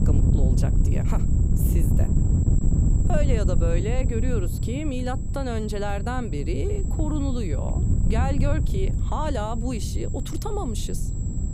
mutlu olacak diye. Siz de. Öyle ya da böyle görüyoruz ki milattan öncelerden beri korunuluyor. Gel gör ki hala bu işi oturtamamışız.